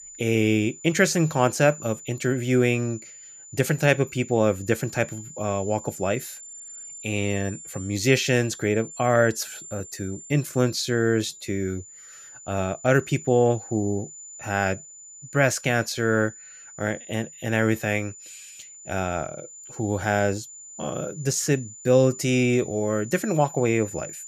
a interesting concept of interviewing different type of people of different type of uh, walk of life and from musicians, creative arts, uh, to influencers to uh, other people who had breast cancer or and and everything uh, who has a uh, disability or different walk away of life